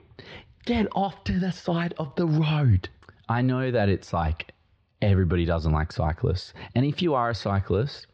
Get off to the side of the road. I know that it's like Everybody doesn't like cyclists, and if you are a cyclist,